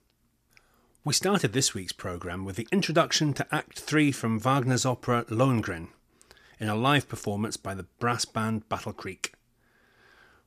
We started this week's programme with the introduction to Act 3 from Wagner's opera Lohengrin in a live performance by the brass band Battle Creek.